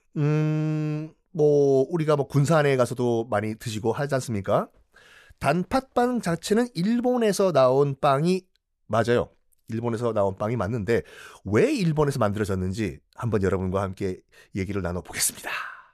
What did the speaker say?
음뭐 우리가 뭐 군산에 가서도 많이 드시고 하지 않습니까 단팥빵 자체는 일본에서 나온 빵이 맞아요 일본에서 나온 빵이 맞는데, 왜 일본에서 만들어졌는지, 한번 여러분과 함께 얘기를 나눠보겠습니다.